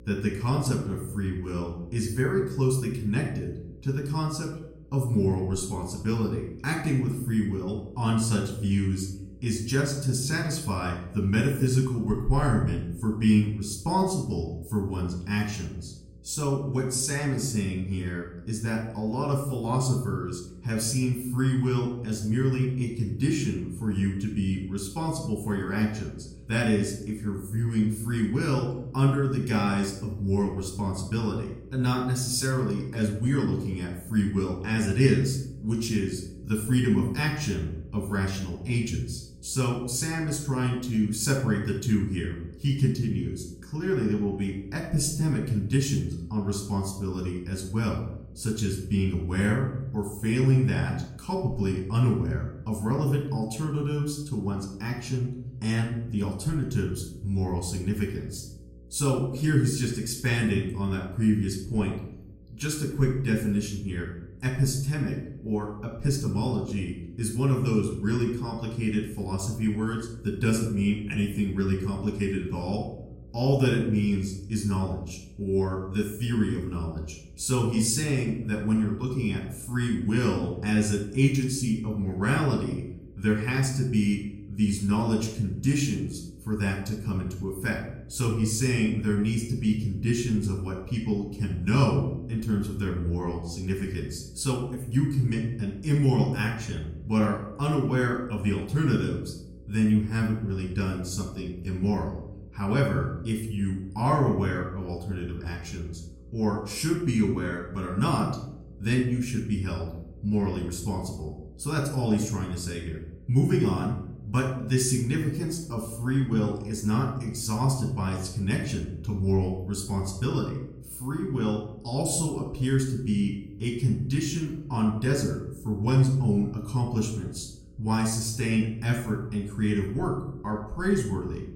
that the concept of free will is very closely connected to the concept of moral responsibility. Acting with free will on such views is just to satisfy the metaphysical requirement for being responsible for one's actions. So what Sam is saying here is that a lot of philosophers have seen free will as merely a condition for you to be responsible for your actions. That is, if you're viewing free will under the guise of moral responsibility. And not necessarily as we are looking at free will as it is, which is the freedom of action of rational agents. So Sam is trying to separate the two here. He continues, clearly there will be epistemic conditions on responsibility as well, such as being aware or failing that, culpably unaware, of relevant alternatives to one's action and the alternative's moral significance. So here he's just expanding on that previous point. Just a quick definition here epistemic. Or epistemology is one of those really complicated philosophy words that doesn't mean anything really complicated at all. All that it means is knowledge or the theory of knowledge. So he's saying that when you're looking at free will as an agency of morality, there has to be these knowledge conditions for that to come into effect. So he's saying there needs to be conditions of what people can know in terms of their moral significance. So if you commit an immoral action but are unaware of the alternatives, then you haven't really done something immoral. However, if you are aware of alternative actions or should be aware but are not, then you should be held morally responsible. So that's all he's trying to say here. Moving on. But the significance of free will is not exhausted by its connection to moral responsibility free will also appears to be a condition on desert for one's own accomplishments why sustained effort and creative work are praiseworthy